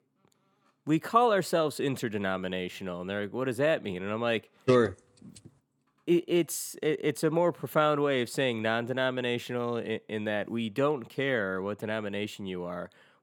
we call ourselves interdenominational, and they're like, "What does that mean?" And I'm like, "Sure, it, it's it, it's a more profound way of saying non-denominational. In, in that we don't care what denomination you are.